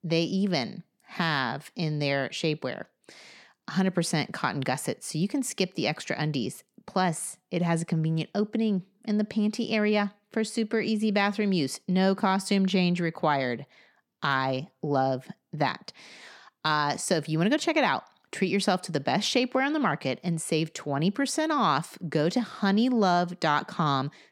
they even have in their shapewear. 100% cotton gusset, so you can skip the extra undies. Plus, it has a convenient opening in the panty area for super easy bathroom use. No costume change required. I love that. Uh, so, if you want to go check it out, treat yourself to the best shapewear on the market and save 20% off go to honeylove.com